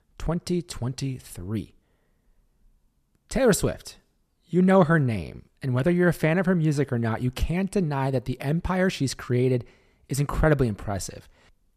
Taylor Swift, you know her name, and whether you're a fan of her music or not, you can't deny that the empire she's created is incredibly impressive.